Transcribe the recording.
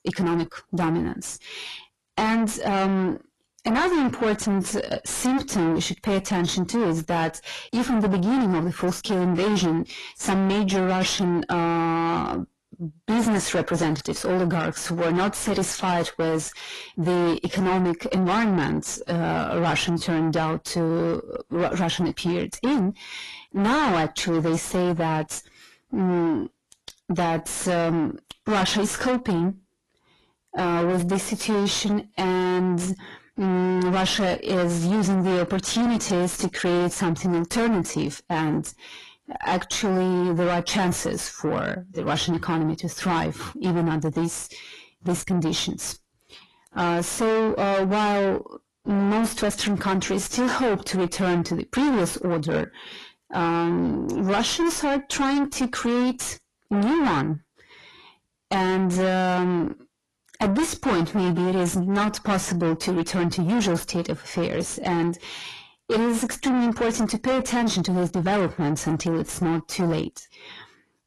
economic dominance and um, another important symptom we should pay attention to is that if in the beginning of the full-scale invasion some major Russian uh, business representatives, oligarchs were not satisfied with the economic environment uh, Russian turned out to, R- Russian appeared in. Now, actually, they say that, um, that um, Russia is coping uh, with this situation and um, Russia is using the opportunities to create something alternative and... Actually, there are chances for the Russian economy to thrive even under these these conditions. Uh, so, uh, while most Western countries still hope to return to the previous order, um, Russians are trying to create a new one. And um, at this point, maybe it is not possible to return to usual state of affairs and. It is extremely important to pay attention to these developments until it's not too late. Uh,